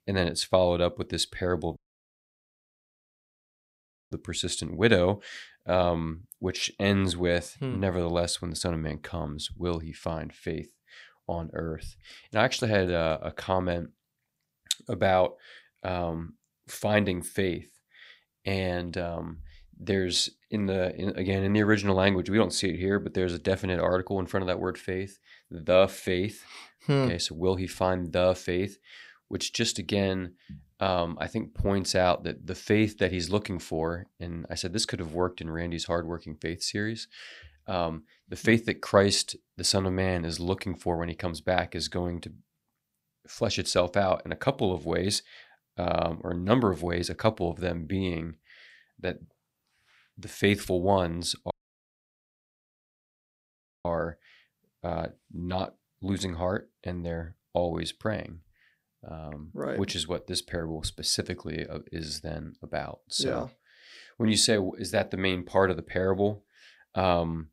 And then it's followed up with this parable of the persistent widow, um, which ends with hmm. Nevertheless, when the Son of Man comes, will he find faith on earth? And I actually had a, a comment about um, finding faith. And. Um, there's in the in, again in the original language we don't see it here but there's a definite article in front of that word faith the faith hmm. okay so will he find the faith which just again um i think points out that the faith that he's looking for and i said this could have worked in randy's hardworking faith series um, the faith that christ the son of man is looking for when he comes back is going to flesh itself out in a couple of ways um, or a number of ways a couple of them being that the faithful ones are uh, not losing heart and they're always praying um, right. which is what this parable specifically of, is then about so yeah. when you say well, is that the main part of the parable um,